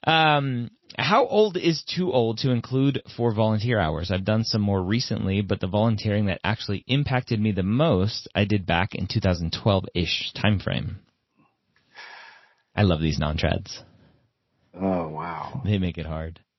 yep. um how old is too old to include for volunteer hours? I've done some more recently, but the volunteering that actually impacted me the most, I did back in 2012-ish time frame. I love these non-trads. Oh, wow. They make it hard.